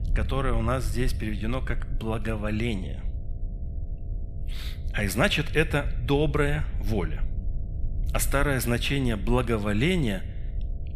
которое у нас здесь переведено как благоволение. А и значит, это добрая воля. А старое значение благоволения,